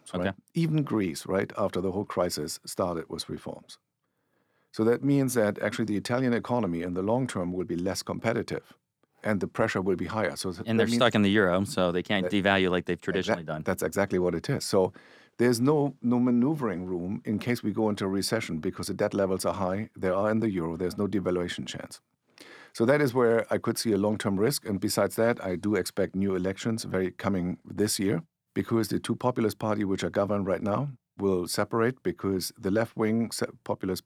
Right? Okay. Even Greece, right, after the whole crisis started with reforms. So that means that actually the Italian economy in the long term will be less competitive and the pressure will be higher. So th- And they're means stuck in the euro, so they can't that, devalue like they've traditionally that, that, done. That's exactly what it is. So there's no no maneuvering room in case we go into a recession because the debt levels are high, they are in the euro, there's no devaluation chance. So that is where I could see a long term risk, and besides that, I do expect new elections very coming this year because the two populist party which are governed right now will separate because the left-wing populist